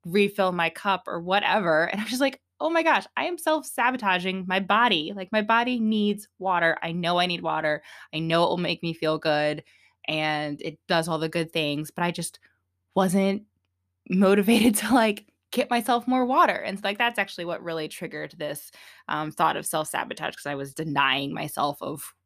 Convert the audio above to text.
refill my cup or whatever. And I was just like, oh my gosh, I am self sabotaging my body. Like, my body needs water. I know I need water, I know it will make me feel good and it does all the good things but i just wasn't motivated to like get myself more water and so like that's actually what really triggered this um, thought of self-sabotage because i was denying myself of